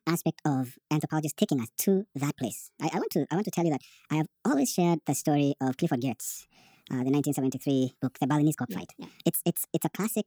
aspect of Anthropologist taking us to that place. I, I want to. I want to tell you that I have always shared the story of Clifford Geertz, uh the 1973 book, The Balinese Cockfight. Yeah, yeah. It's it's it's a classic